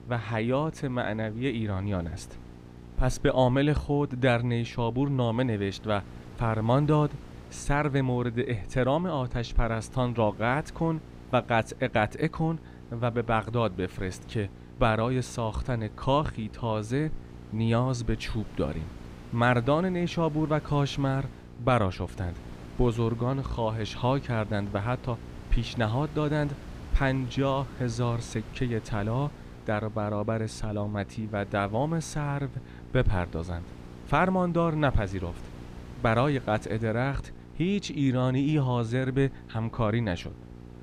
و حیات معنوی ایرانیان است پس به عامل خود در نیشابور نامه نوشت و فرمان داد سرو مورد احترام آتش پرستان را قطع کن و قطع قطعه کن و به بغداد بفرست که برای ساختن کاخی تازه نیاز به چوب داریم مردان نیشابور و کاشمر برآشفتند بزرگان خواهش ها کردند و حتی پیشنهاد دادند پنجاه هزار سکه طلا در برابر سلامتی و دوام سرو بپردازند. فرماندار نپذیرفت. برای قطع درخت هیچ ایرانی حاضر به همکاری نشد.